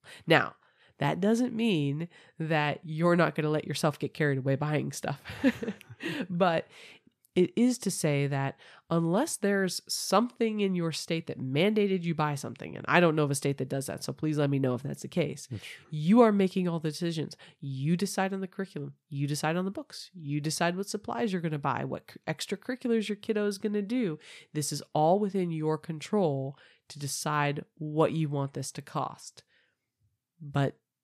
Now, that doesn't mean that you're not gonna let yourself get carried away buying stuff, but. It is to say that unless there's something in your state that mandated you buy something, and I don't know of a state that does that, so please let me know if that's the case. You are making all the decisions. You decide on the curriculum. You decide on the books. You decide what supplies you're going to buy, what extracurriculars your kiddo is going to do. This is all within your control to decide what you want this to cost. But,